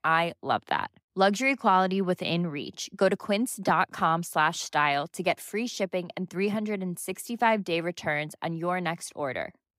I love that luxury quality within reach go to quince.com slash style to get free shipping and 365 day returns on your next order